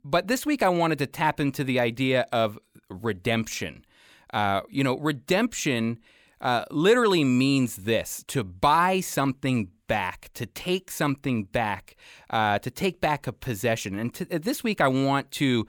but this week, I wanted to tap into the idea of redemption. Uh, you know, redemption. Uh, literally means this: to buy something back, to take something back, uh, to take back a possession. And to, this week, I want to